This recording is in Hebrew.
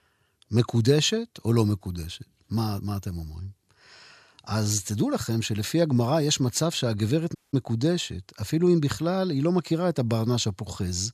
מקודשת או לא מקודשת? מה, מה אתם אומרים? אז תדעו לכם שלפי הגמרא יש מצב שהגברת מקודשת, אפילו אם בכלל היא לא מכירה את הברנש הפוחז.